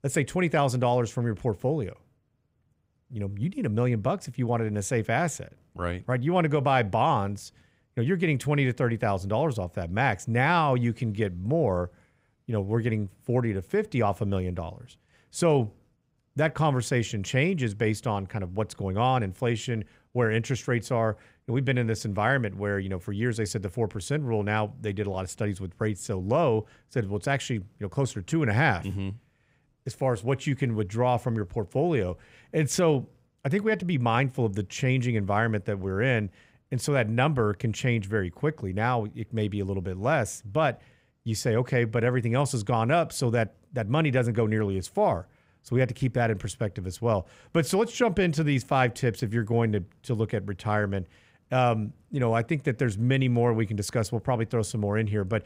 let's say $20,000 from your portfolio you know you need a million bucks if you wanted it in a safe asset right right you want to go buy bonds you know you're getting 20 to $30,000 off that max now you can get more you know we're getting 40 to 50 off a million dollars so that conversation changes based on kind of what's going on inflation where interest rates are We've been in this environment where, you know, for years, they said the four percent rule now they did a lot of studies with rates so low, said, well, it's actually you know closer to two and a half mm-hmm. as far as what you can withdraw from your portfolio. And so I think we have to be mindful of the changing environment that we're in. And so that number can change very quickly. Now it may be a little bit less, but you say, okay, but everything else has gone up so that that money doesn't go nearly as far. So we have to keep that in perspective as well. But so let's jump into these five tips if you're going to to look at retirement. Um, you know, I think that there's many more we can discuss. We'll probably throw some more in here. But